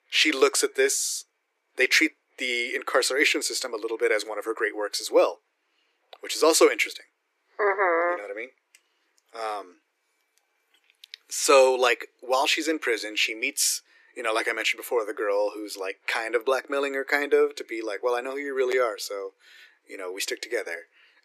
she looks at this they treat the incarceration system a little bit as one of her great works as well which is also interesting mm-hmm. you know what i mean um so like while she's in prison she meets you know like i mentioned before the girl who's like kind of blackmailing her kind of to be like well i know who you really are so you know we stick together